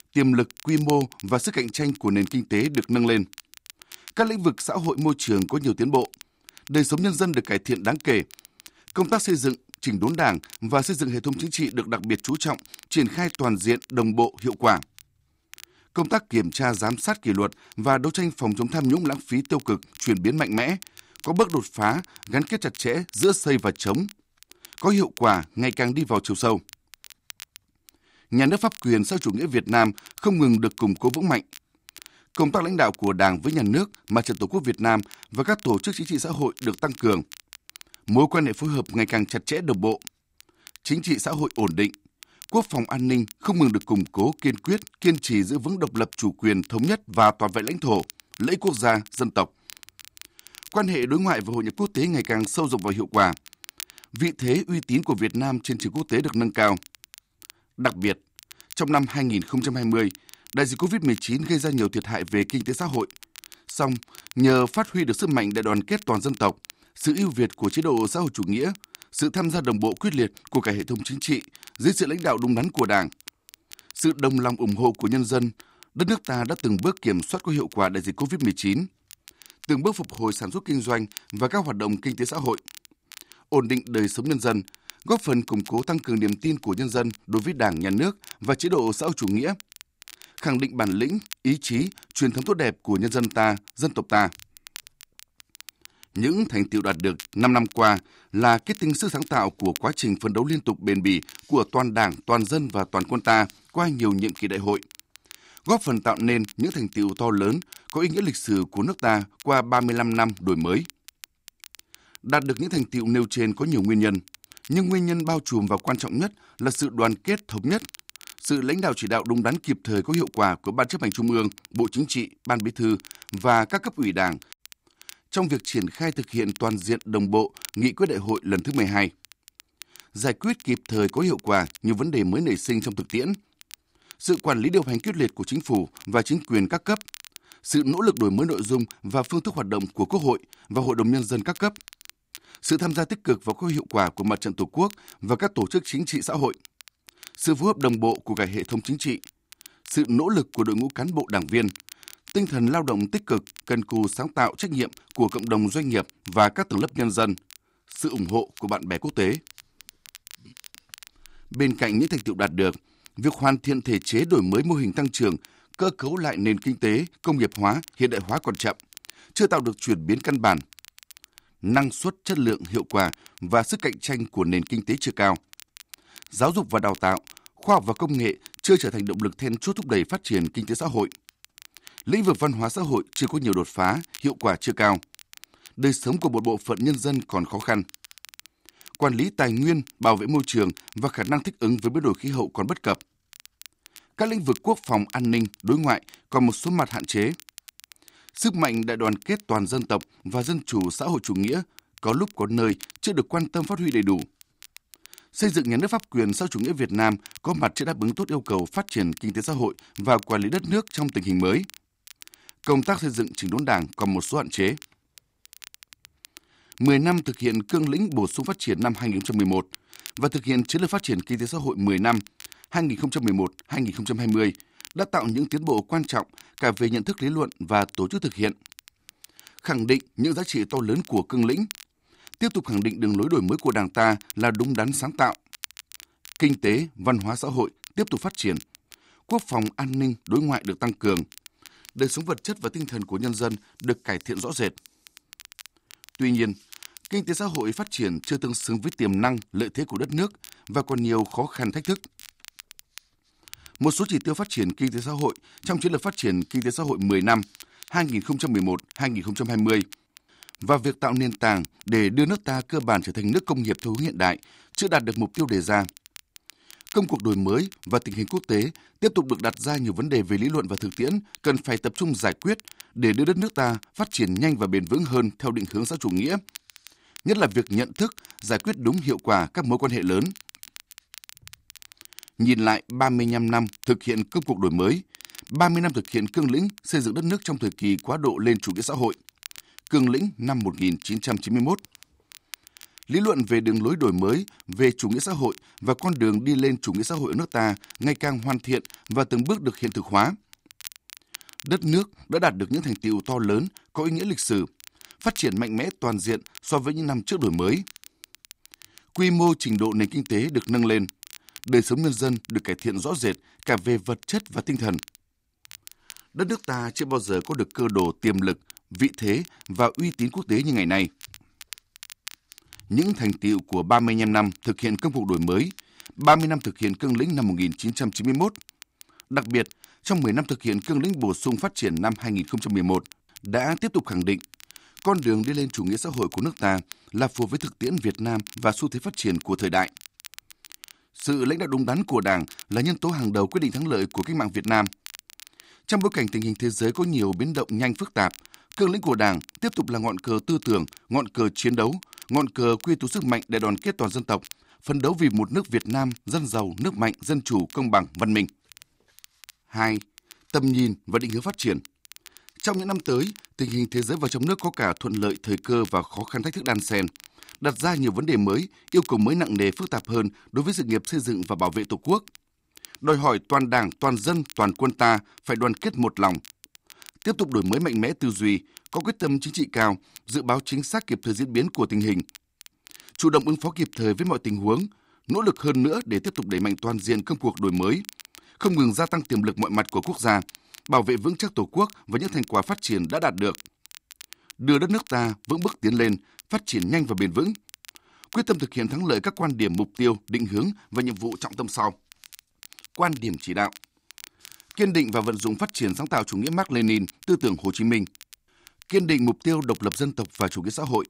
Tiềm lực, quy mô và sức cạnh tranh của nền kinh tế được nâng lên. Các lĩnh vực xã hội môi trường có nhiều tiến bộ. Đời sống nhân dân được cải thiện đáng kể, Công tác xây dựng, chỉnh đốn đảng và xây dựng hệ thống chính trị được đặc biệt chú trọng, triển khai toàn diện, đồng bộ, hiệu quả. Công tác kiểm tra, giám sát kỷ luật và đấu tranh phòng chống tham nhũng lãng phí tiêu cực, chuyển biến mạnh mẽ, có bước đột phá, gắn kết chặt chẽ giữa xây và chống, có hiệu quả ngày càng đi vào chiều sâu. Nhà nước pháp quyền sau chủ nghĩa Việt Nam không ngừng được củng cố vững mạnh. Công tác lãnh đạo của Đảng với nhà nước, mà trận tổ quốc Việt Nam và các tổ chức chính trị xã hội được tăng cường, mối quan hệ phối hợp ngày càng chặt chẽ đồng bộ, chính trị xã hội ổn định, quốc phòng an ninh không ngừng được củng cố kiên quyết, kiên trì giữ vững độc lập chủ quyền thống nhất và toàn vẹn lãnh thổ, lễ quốc gia, dân tộc. Quan hệ đối ngoại và hội nhập quốc tế ngày càng sâu rộng và hiệu quả, vị thế uy tín của Việt Nam trên trường quốc tế được nâng cao. Đặc biệt, trong năm 2020, đại dịch COVID-19 gây ra nhiều thiệt hại về kinh tế xã hội, song nhờ phát huy được sức mạnh đại đoàn kết toàn dân tộc, sự ưu việt của chế độ xã hội chủ nghĩa, sự tham gia đồng bộ quyết liệt của cả hệ thống chính trị dưới sự lãnh đạo đúng đắn của Đảng, sự đồng lòng ủng hộ của nhân dân, đất nước ta đã từng bước kiểm soát có hiệu quả đại dịch Covid-19, từng bước phục hồi sản xuất kinh doanh và các hoạt động kinh tế xã hội. Ổn định đời sống nhân dân, góp phần củng cố tăng cường niềm tin của nhân dân đối với Đảng, Nhà nước và chế độ xã hội chủ nghĩa. Khẳng định bản lĩnh, ý chí, truyền thống tốt đẹp của nhân dân ta, dân tộc ta những thành tiệu đạt được 5 năm qua là kết tinh sức sáng tạo của quá trình phấn đấu liên tục bền bỉ của toàn đảng, toàn dân và toàn quân ta qua nhiều nhiệm kỳ đại hội. Góp phần tạo nên những thành tiệu to lớn, có ý nghĩa lịch sử của nước ta qua 35 năm đổi mới. Đạt được những thành tiệu nêu trên có nhiều nguyên nhân, nhưng nguyên nhân bao trùm và quan trọng nhất là sự đoàn kết thống nhất, sự lãnh đạo chỉ đạo đúng đắn kịp thời có hiệu quả của Ban chấp hành Trung ương, Bộ Chính trị, Ban Bí thư và các cấp ủy đảng trong việc triển khai thực hiện toàn diện đồng bộ nghị quyết đại hội lần thứ 12. Giải quyết kịp thời có hiệu quả Nhiều vấn đề mới nảy sinh trong thực tiễn. Sự quản lý điều hành quyết liệt của chính phủ và chính quyền các cấp. Sự nỗ lực đổi mới nội dung và phương thức hoạt động của Quốc hội và Hội đồng Nhân dân các cấp. Sự tham gia tích cực và có hiệu quả của mặt trận Tổ quốc và các tổ chức chính trị xã hội. Sự phù hợp đồng bộ của cả hệ thống chính trị. Sự nỗ lực của đội ngũ cán bộ đảng viên. Tinh thần lao động tích cực cần cù sáng tạo trách nhiệm của cộng đồng doanh nghiệp và các tầng lớp nhân dân, sự ủng hộ của bạn bè quốc tế. Bên cạnh những thành tựu đạt được, việc hoàn thiện thể chế đổi mới mô hình tăng trưởng, cơ cấu lại nền kinh tế, công nghiệp hóa, hiện đại hóa còn chậm, chưa tạo được chuyển biến căn bản. Năng suất chất lượng hiệu quả và sức cạnh tranh của nền kinh tế chưa cao. Giáo dục và đào tạo, khoa học và công nghệ chưa trở thành động lực then chốt thúc đẩy phát triển kinh tế xã hội lĩnh vực văn hóa xã hội chưa có nhiều đột phá, hiệu quả chưa cao. Đời sống của một bộ phận nhân dân còn khó khăn. Quản lý tài nguyên, bảo vệ môi trường và khả năng thích ứng với biến đổi khí hậu còn bất cập. Các lĩnh vực quốc phòng, an ninh, đối ngoại còn một số mặt hạn chế. Sức mạnh đại đoàn kết toàn dân tộc và dân chủ xã hội chủ nghĩa có lúc có nơi chưa được quan tâm phát huy đầy đủ. Xây dựng nhà nước pháp quyền sau chủ nghĩa Việt Nam có mặt chưa đáp ứng tốt yêu cầu phát triển kinh tế xã hội và quản lý đất nước trong tình hình mới công tác xây dựng trình đốn đảng còn một số hạn chế. 10 năm thực hiện cương lĩnh bổ sung phát triển năm 2011 và thực hiện chiến lược phát triển kinh tế xã hội 10 năm 2011-2020 đã tạo những tiến bộ quan trọng cả về nhận thức lý luận và tổ chức thực hiện. Khẳng định những giá trị to lớn của cương lĩnh, tiếp tục khẳng định đường lối đổi mới của đảng ta là đúng đắn sáng tạo. Kinh tế, văn hóa xã hội tiếp tục phát triển, quốc phòng an ninh đối ngoại được tăng cường, đời sống vật chất và tinh thần của nhân dân được cải thiện rõ rệt. Tuy nhiên, kinh tế xã hội phát triển chưa tương xứng với tiềm năng, lợi thế của đất nước và còn nhiều khó khăn thách thức. Một số chỉ tiêu phát triển kinh tế xã hội trong chiến lược phát triển kinh tế xã hội 10 năm 2011-2020 và việc tạo nền tảng để đưa nước ta cơ bản trở thành nước công nghiệp thu hướng hiện đại chưa đạt được mục tiêu đề ra công cuộc đổi mới và tình hình quốc tế tiếp tục được đặt ra nhiều vấn đề về lý luận và thực tiễn cần phải tập trung giải quyết để đưa đất nước ta phát triển nhanh và bền vững hơn theo định hướng xã chủ nghĩa nhất là việc nhận thức giải quyết đúng hiệu quả các mối quan hệ lớn nhìn lại 35 năm thực hiện công cuộc đổi mới 30 năm thực hiện cương lĩnh xây dựng đất nước trong thời kỳ quá độ lên chủ nghĩa xã hội cương lĩnh năm 1991 lý luận về đường lối đổi mới, về chủ nghĩa xã hội và con đường đi lên chủ nghĩa xã hội ở nước ta ngày càng hoàn thiện và từng bước được hiện thực hóa. Đất nước đã đạt được những thành tiệu to lớn, có ý nghĩa lịch sử, phát triển mạnh mẽ toàn diện so với những năm trước đổi mới. Quy mô trình độ nền kinh tế được nâng lên, đời sống nhân dân được cải thiện rõ rệt cả về vật chất và tinh thần. Đất nước ta chưa bao giờ có được cơ đồ tiềm lực, vị thế và uy tín quốc tế như ngày nay. Những thành tựu của 30 năm thực hiện công cuộc đổi mới, 30 năm thực hiện cương lĩnh năm 1991, đặc biệt trong 10 năm thực hiện cương lĩnh bổ sung phát triển năm 2011 đã tiếp tục khẳng định con đường đi lên chủ nghĩa xã hội của nước ta là phù với thực tiễn Việt Nam và xu thế phát triển của thời đại. Sự lãnh đạo đúng đắn của Đảng là nhân tố hàng đầu quyết định thắng lợi của cách mạng Việt Nam. Trong bối cảnh tình hình thế giới có nhiều biến động nhanh phức tạp, cương lĩnh của Đảng tiếp tục là ngọn cờ tư tưởng, ngọn cờ chiến đấu Ngọn cờ quy tụ sức mạnh để đoàn kết toàn dân tộc, phấn đấu vì một nước Việt Nam dân giàu, nước mạnh, dân chủ, công bằng, văn minh. 2. Tâm nhìn và định hướng phát triển. Trong những năm tới, tình hình thế giới và trong nước có cả thuận lợi, thời cơ và khó khăn, thách thức đan xen, đặt ra nhiều vấn đề mới, yêu cầu mới nặng nề phức tạp hơn đối với sự nghiệp xây dựng và bảo vệ Tổ quốc. Đòi hỏi toàn Đảng, toàn dân, toàn quân ta phải đoàn kết một lòng, tiếp tục đổi mới mạnh mẽ tư duy, có quyết tâm chính trị cao, dự báo chính xác kịp thời diễn biến của tình hình, chủ động ứng phó kịp thời với mọi tình huống, nỗ lực hơn nữa để tiếp tục đẩy mạnh toàn diện công cuộc đổi mới, không ngừng gia tăng tiềm lực mọi mặt của quốc gia, bảo vệ vững chắc tổ quốc và những thành quả phát triển đã đạt được, đưa đất nước ta vững bước tiến lên, phát triển nhanh và bền vững, quyết tâm thực hiện thắng lợi các quan điểm, mục tiêu, định hướng và nhiệm vụ trọng tâm sau. Quan điểm chỉ đạo kiên định và vận dụng phát triển sáng tạo chủ nghĩa Mác Lênin, tư tưởng Hồ Chí Minh, kiên định mục tiêu độc lập dân tộc và chủ nghĩa xã hội,